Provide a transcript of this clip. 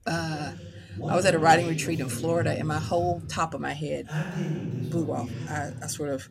uh, I was at a writing retreat in Florida, and my whole top of my head blew off. I, I sort of